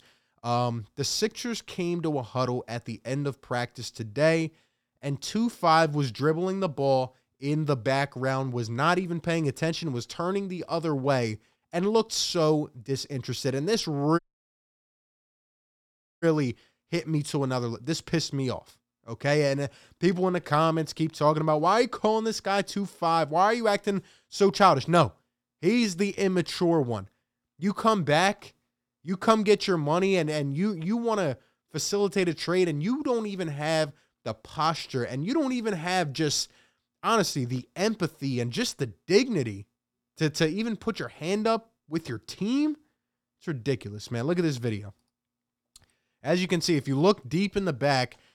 Um, the Sixers came to a huddle at the end of practice today. And 2 5 was dribbling the ball in the background, was not even paying attention, was turning the other way and looked so disinterested and this really hit me to another this pissed me off okay and people in the comments keep talking about why are you calling this guy 2-5 why are you acting so childish no he's the immature one you come back you come get your money and, and you you want to facilitate a trade and you don't even have the posture and you don't even have just honestly the empathy and just the dignity to to even put your hand up with your team it's ridiculous, man. Look at this video. As you can see, if you look deep in the back,